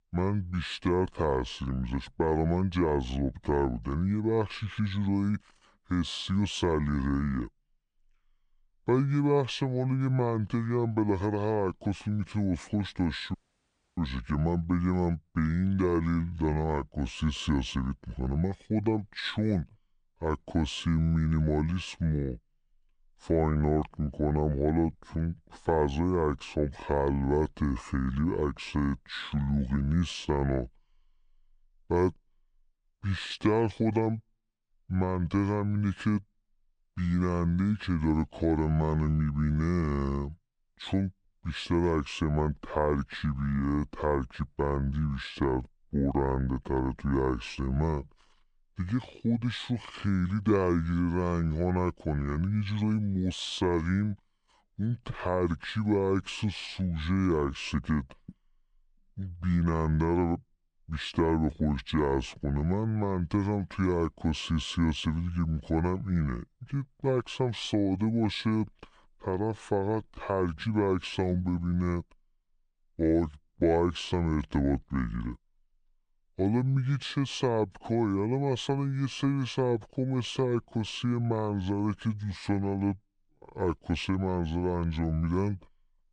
من بیشتر تاثیر میذاشت برای من جذابتر بود یعنی یه بخشی جورایی حسی و سلیغهیه بعد یه بخش مال یه منطقی هم بالاخره هر عکسی میتونه بس خوش داشته باشه که من بگم من به این دلیل دارم عکاسی سیاسی میکنه میکنم من خودم چون عکاسی مینیمالیسم و فاین آرت میکنم حالا چون فضای عکسام خلوت خیلی عکس شلوغی نیستن و بعد بیشتر خودم منطقم اینه که بیننده ای که داره کار منو میبینه چون بیشتر عکس من ترکیبیه ترکیب بندی بیشتر برنده توی عکس من دیگه خودش رو خیلی درگیر رنگ ها نکنه یعنی یه جورایی مستقیم اون ترکیب عکس و و سوژه عکسی که اون بیننده رو بیشتر به خوش جذب کنه من منطقم توی عکاسی سیاسی این که می‌کنم اینه اینکه عکسم ساده باشه طرف فقط ترکیب عکسامو ببینه با اک... با عکسم ارتباط بگیره حالا میگی چه سبکایی حالا مثلا یه سری سبک مثل منظره که دوستان حالا عکاسی منظره انجام میدن